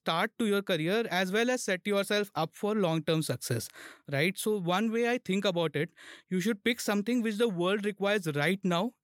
to your career as well as set yourself up for long term success right so one way i think about it you should pick something which the world requires right now